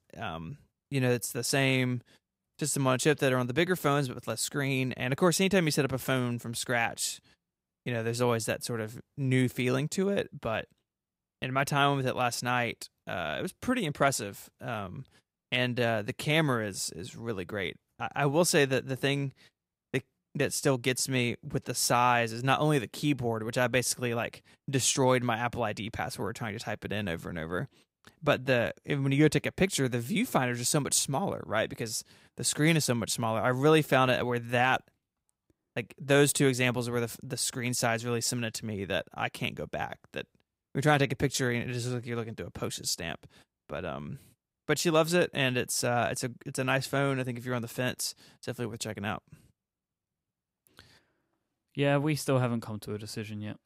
Um, you know it's the same system on chip that are on the bigger phones but with less screen. And of course anytime you set up a phone from scratch, you know, there's always that sort of new feeling to it. But in my time with it last night, uh, it was pretty impressive. Um, and uh, the camera is is really great. I, I will say that the thing that still gets me with the size is not only the keyboard, which I basically like destroyed my Apple ID password trying to type it in over and over, but the when you go take a picture, the viewfinder is just so much smaller, right? Because the screen is so much smaller. I really found it where that, like those two examples, where the, the screen size really similar to me that I can't go back. That we are trying to take a picture and it is like you're looking through a postage stamp. But um, but she loves it and it's uh it's a it's a nice phone. I think if you're on the fence, it's definitely worth checking out. Yeah, we still haven't come to a decision yet,